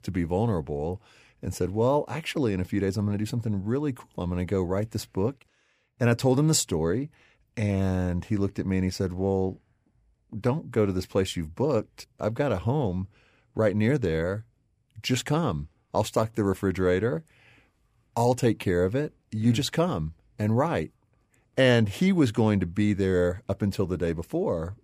to be vulnerable and said, "Well, actually in a few days I'm going to do something really cool. I'm going to go write this book." And I told him the story and he looked at me and he said, "Well, don't go to this place you've booked. I've got a home right near there. Just come. I'll stock the refrigerator. I'll take care of it. You mm-hmm. just come and write." and he was going to be there up until the day before